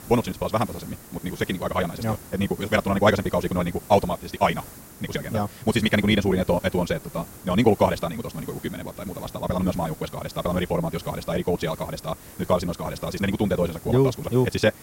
Bonucci nyt pelasi vähän tasaisemmin, mutta niinku sekin niinku aika hajanaisesti Joo. jo. Et niinku, jos verrattuna aikaisempi niinku aikaisempiin kausiin, kun ne oli niinku automaattisesti aina niinku siellä kentällä. Mutta siis mikä niinku niiden suurin etu, etu on, se, että tota, ne on niin ku, ollut kahdestaan niin tuossa noin niin ku, kymmenen vuotta tai muuta vastaavaa, vaan pelannut myös maajoukkueessa kahdestaan, pelannut eri formaatioissa kahdestaan, eri coachia kahdestaan, nyt karsinnoissa kahdestaan, siis ne niin ku, tuntee toisensa kuin omat taskunsa. Juu. Et siis se,